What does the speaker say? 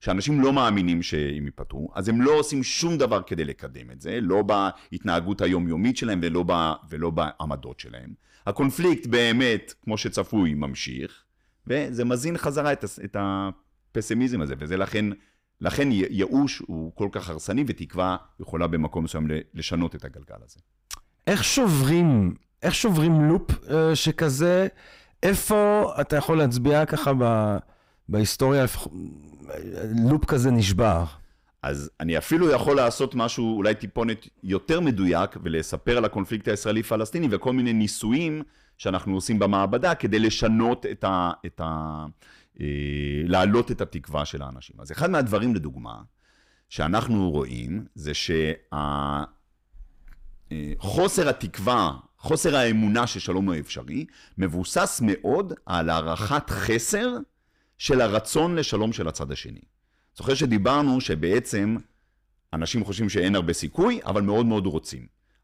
שאנשים לא מאמינים שהם ייפתרו, אז הם לא עושים שום דבר כדי לקדם את זה, לא בהתנהגות היומיומית שלהם ולא, ב, ולא בעמדות שלהם. הקונפליקט באמת, כמו שצפוי, ממשיך, וזה מזין חזרה את, את הפסימיזם הזה, וזה לכן ייאוש הוא כל כך הרסני, ותקווה יכולה במקום מסוים ל, לשנות את הגלגל הזה. איך שוברים, איך שוברים לופ שכזה, איפה אתה יכול להצביע ככה ב... בהיסטוריה לופ כזה נשבר. אז אני אפילו יכול לעשות משהו, אולי טיפונת יותר מדויק, ולספר על הקונפליקט הישראלי-פלסטיני וכל מיני ניסויים שאנחנו עושים במעבדה כדי לשנות את ה, את ה... להעלות את התקווה של האנשים. אז אחד מהדברים, לדוגמה, שאנחנו רואים, זה שחוסר שה... התקווה, חוסר האמונה ששלום הוא אפשרי, מבוסס מאוד על הערכת חסר של הרצון לשלום של הצד השני. זוכר שדיברנו שבעצם אנשים חושבים שאין הרבה סיכוי, אבל מאוד מאוד רוצים.